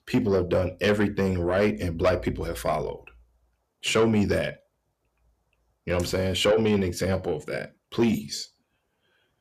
people have done everything right and black people have followed show me that you know what i'm saying show me an example of that please